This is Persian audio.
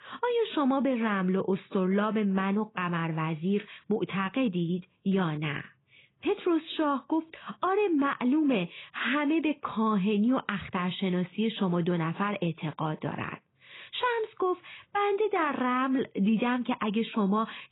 آیا شما به رمل و استرلاب من و قمر وزیر معتقدید یا نه؟ پتروس شاه گفت آره معلومه همه به کاهنی و اخترشناسی شما دو نفر اعتقاد دارند. شمس گفت بنده در رمل دیدم که اگه شما